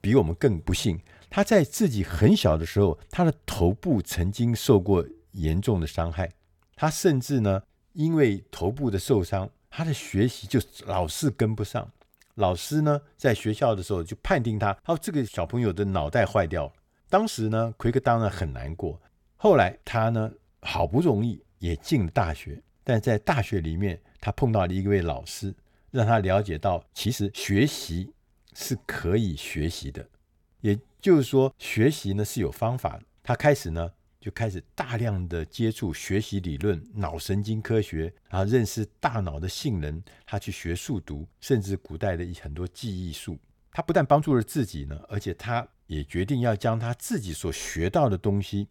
比我们更不幸。他在自己很小的时候，他的头部曾经受过严重的伤害。他甚至呢，因为头部的受伤，他的学习就老是跟不上。老师呢，在学校的时候就判定他，哦，这个小朋友的脑袋坏掉了。当时呢，奎克当然很难过。后来他呢，好不容易也进了大学，但在大学里面。他碰到了一位老师，让他了解到，其实学习是可以学习的，也就是说，学习呢是有方法。他开始呢就开始大量的接触学习理论、脑神经科学，然后认识大脑的性能。他去学数独，甚至古代的很多记忆术。他不但帮助了自己呢，而且他也决定要将他自己所学到的东西